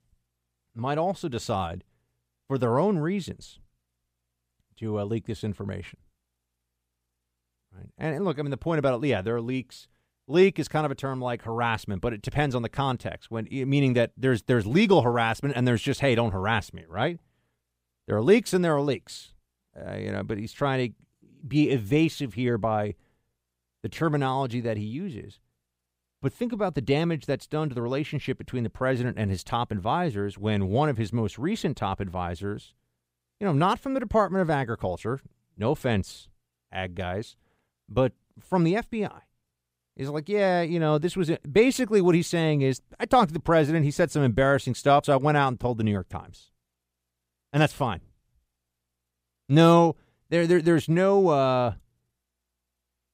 might also decide for their own reasons to uh, leak this information. Right. And, and look, I mean, the point about it, yeah, there are leaks. Leak is kind of a term like harassment, but it depends on the context. When meaning that there's there's legal harassment and there's just hey, don't harass me, right? There are leaks and there are leaks, uh, you know. But he's trying to. Be evasive here by the terminology that he uses. But think about the damage that's done to the relationship between the president and his top advisors when one of his most recent top advisors, you know, not from the Department of Agriculture, no offense, ag guys, but from the FBI, is like, yeah, you know, this was a, basically what he's saying is I talked to the president, he said some embarrassing stuff, so I went out and told the New York Times. And that's fine. No. There, there, there's no, uh,